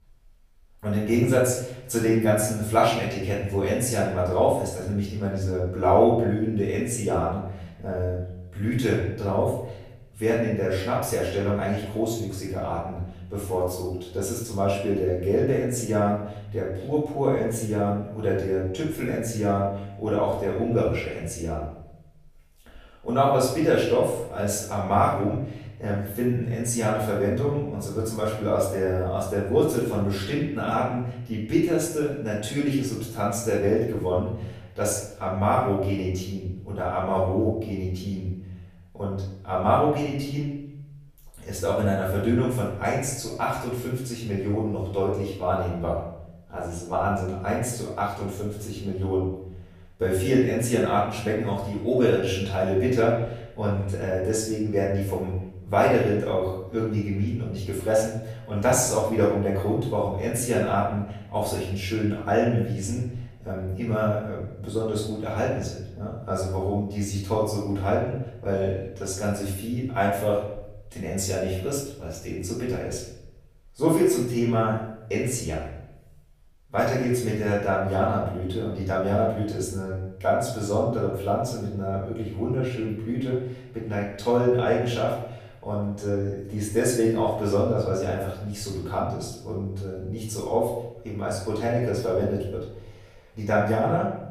Und im Gegensatz zu den ganzen Flaschenetiketten, wo Enzian immer drauf ist, da ist nämlich immer diese blau-blühende Encian-Blüte äh, drauf werden in der Schnapsherstellung eigentlich großwüchsige Arten bevorzugt. Das ist zum Beispiel der gelbe Enzian, der Purpur-Enzian oder der Tüpfel-Enzian oder auch der ungarische Enzian. Und auch als Bitterstoff, als Amarum, finden Enziane Verwendung. Und so wird zum Beispiel aus der, aus der Wurzel von bestimmten Arten die bitterste natürliche Substanz der Welt gewonnen, das Amarogenitin oder Amarogenitin. Und Amarogenitin ist auch in einer Verdünnung von 1 zu 58 Millionen noch deutlich wahrnehmbar. Also es ist Wahnsinn, 1 zu 58 Millionen. Bei vielen Enzianarten schmecken auch die oberirdischen Teile bitter und äh, deswegen werden die vom weiterhin auch irgendwie gemieden und nicht gefressen und das ist auch wiederum der Grund, warum Enzianarten auf solchen schönen Almwiesen ähm, immer äh, besonders gut erhalten sind. Ja? Also warum die sich dort so gut halten, weil das ganze Vieh einfach den Enzian nicht frisst, weil es denen zu bitter ist. So viel zum Thema Enzian. Weiter geht's mit der damiana und die Damiana-Blüte ist eine ganz besondere Pflanze mit einer wirklich wunderschönen Blüte mit einer tollen Eigenschaft. Und die ist deswegen auch besonders, weil sie einfach nicht so bekannt ist und nicht so oft eben als Botanicals verwendet wird. Die Damiana,